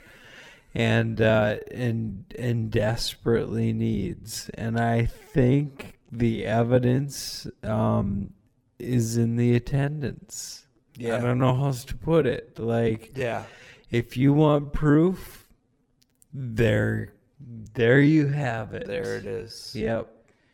and uh, and and desperately needs and i think the evidence um, is in the attendance yeah. i don't know how else to put it like yeah. if you want proof there there you have it there it is yep